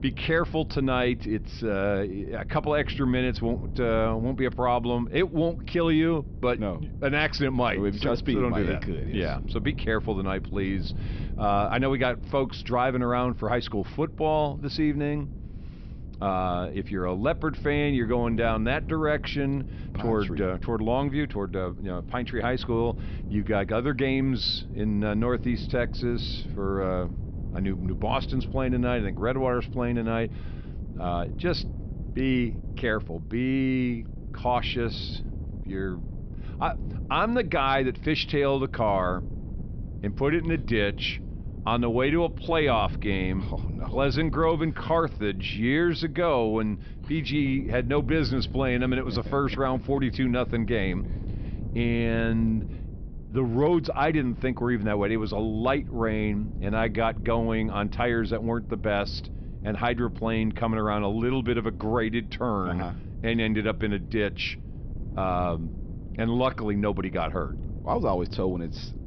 be careful tonight. It's uh, a couple extra minutes won't uh, won't be a problem. It won't kill you, but no. an accident might. Just so, so, it, be so so it it yes. Yeah, so be careful tonight, please. Uh, I know we got folks driving around for high school football this evening. Uh, if you're a Leopard fan, you're going down that direction toward, uh, toward Longview, toward uh, you know, Pine Tree High School. You've got other games in uh, Northeast Texas. For I uh, knew New Boston's playing tonight. I think Redwater's playing tonight. Uh, just be careful. Be cautious. are I'm the guy that fishtailed a car and put it in a ditch. On the way to a playoff game, oh, no. Pleasant Grove and Carthage, years ago, when BG had no business playing them and it was a first round 42 nothing game. And the roads I didn't think were even that way. It was a light rain and I got going on tires that weren't the best and hydroplane coming around a little bit of a graded turn uh-huh. and ended up in a ditch. Um, and luckily, nobody got hurt. Well, I was always told when it's